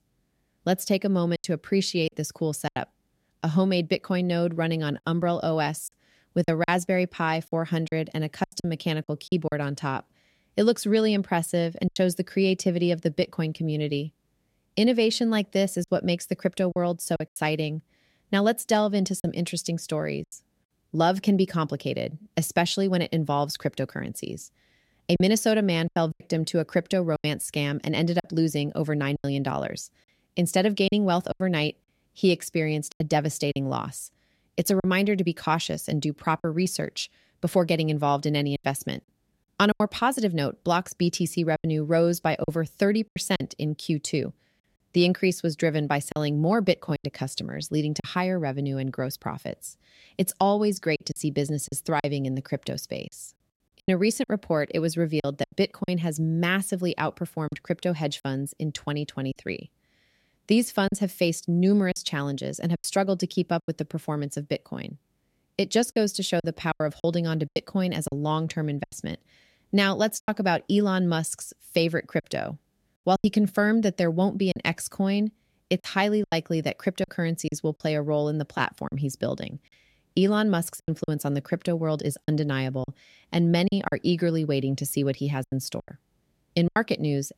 Let's take a moment to appreciate this cool setup. A homemade Bitcoin node running on Umbrel OS. With a Raspberry Pi 400 and a custom mechanical keyboard on top. It looks really impressive and shows the creativity of the Bitcoin community. Innovation like this is what makes the crypto world so exciting. Now let's delve into some interesting stories. Love can be complicated, especially when it involves cryptocurrencies. A Minnesota man fell victim to a crypto romance scam and ended up losing over $9 million. Instead of gaining wealth overnight, he experienced a devastating loss. It's a reminder to be cautious and do proper research before getting involved in any investment. On a more positive note, Block's BTC revenue rose by over 30% in Q2. The increase was driven by selling more Bitcoin to customers, leading to higher revenue and gross profits. It's always great to see businesses thriving in the crypto space. In a recent report, it was revealed that Bitcoin has massively outperformed crypto hedge funds in 2023. These funds have faced numerous challenges and have struggled to keep up with the performance of Bitcoin. It just goes to show the power of holding on to Bitcoin as a long term investment. Now, let's talk about Elon Musk's favorite crypto. While he confirmed that there won't be an X coin, it's highly likely that cryptocurrencies will play a role in the platform he's building. Elon Musk's influence on the crypto world is undeniable, and many are eagerly waiting to see what he has in store. In market news,